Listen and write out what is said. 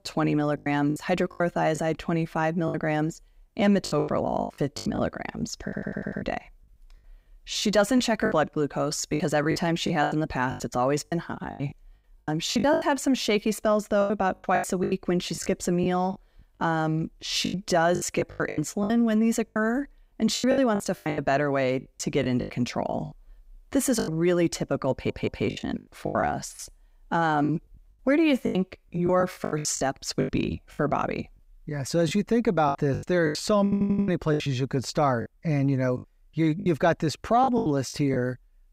20 milligrams, hydrochlorothiazide 25 milligrams, and metoprolol 50 milligrams per day she doesn't check her blood glucose because every time she has in the past it's always been high um, she does have some shaky spells though about twice a week when she skips a meal um, she does skip her insulin when these occur and she really wants to find a better way to get into control this is a really typical patient for us um, where do you think your first steps would be for bobby yeah so as you think about this there are so many places you could start and you know you, you've got this problem list here